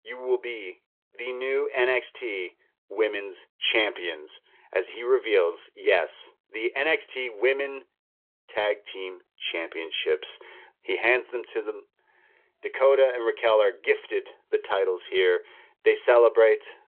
you will be the new NXT Women's Champions. As he reveals, yes, the NXT Women Tag Team Championships. He hands them to them. Dakota and Raquel are gifted the titles here. They celebrate.